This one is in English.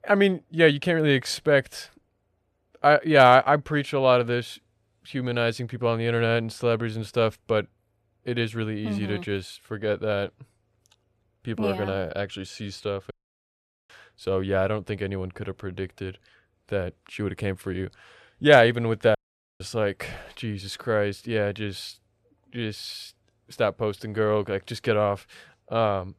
I mean, yeah, you can't really expect. I yeah, I, I preach a lot of this, humanizing people on the internet and celebrities and stuff. But it is really easy mm-hmm. to just forget that people yeah. are gonna actually see stuff So yeah, I don't think anyone could have predicted that she would have came for you. Yeah, even with that, just like, Jesus Christ! Yeah, just, just stop posting, girl. Like, just get off. Um,